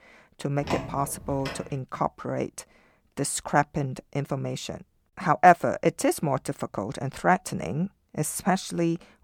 to make it possible to incorporate discrepant information. However, it is more difficult and threatening, especially